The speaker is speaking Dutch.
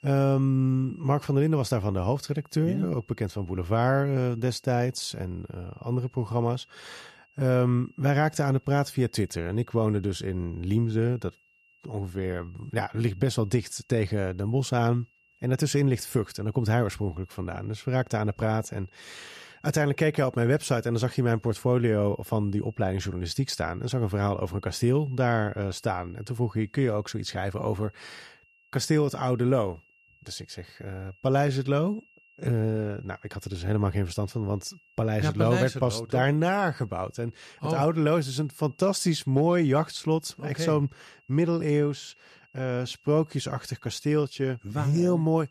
Um, Mark van der Linden was daarvan de hoofdredacteur. Ja. Ook bekend van Boulevard uh, destijds en uh, andere programma's. Um, wij raakten aan de praat via Twitter. En ik woonde dus in Liemde. Dat ongeveer, ja, ligt best wel dicht tegen Den mos aan. En daartussenin ligt Vught. En daar komt hij oorspronkelijk vandaan. Dus we raakten aan de praat. En uiteindelijk keek hij op mijn website. En dan zag hij mijn portfolio van die opleiding journalistiek staan. En dan zag een verhaal over een kasteel daar uh, staan. En toen vroeg hij: Kun je ook zoiets schrijven over. Kasteel het Oude Lo. Dus ik zeg uh, Paleis Het Loo. Uh, uh. Nou, ik had er dus helemaal geen verstand van, want Paleis ja, Het Loo Paleis werd het Loo, pas Loo. daarna gebouwd. En oh. het Oude Loo is dus een fantastisch mooi jachtslot. Okay. Echt zo'n middeleeuws uh, sprookjesachtig kasteeltje. Wow. Heel mooi